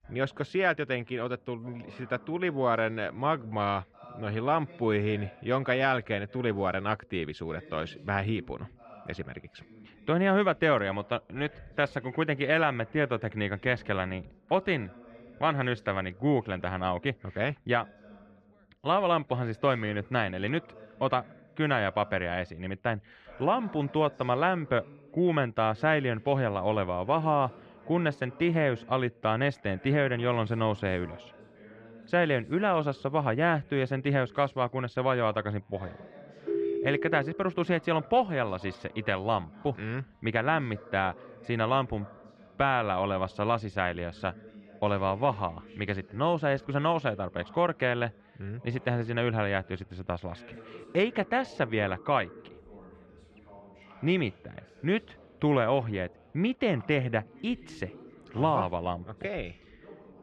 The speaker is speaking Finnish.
Niin sieltä jotenkin otettu sitä tulivuoren magmaa noihin lampuihin, jonka jälkeen ne tulivuoren aktiivisuudet olisi vähän hiipunut esimerkiksi? Tuo on ihan hyvä teoria, mutta nyt tässä kun kuitenkin elämme tietotekniikan keskellä, niin otin vanhan ystäväni Googlen tähän auki. Okei. Okay. Ja siis toimii nyt näin, eli nyt ota kynä ja paperia esiin. Nimittäin lampun tuottama lämpö kuumentaa säiliön pohjalla olevaa vahaa, kunnes sen tiheys alittaa nesteen tiheyden, jolloin se nousee ylös. Säiliön yläosassa vaha jäähtyy ja sen tiheys kasvaa, kunnes se vajoaa takaisin pohjalle. Eli tämä siis perustuu siihen, että siellä on pohjalla siis se itse lamppu, mikä lämmittää siinä lampun päällä olevassa lasisäiliössä olevaa vahaa, mikä sitten nousee. Ja sitten kun se nousee tarpeeksi korkealle, mm-hmm. niin sittenhän se siinä ylhäällä jäättyy ja sitten se taas laskee. Eikä tässä vielä kaikki. Nimittäin. Nyt tulee ohjeet, miten tehdä itse laavalampu. Okei. Okay.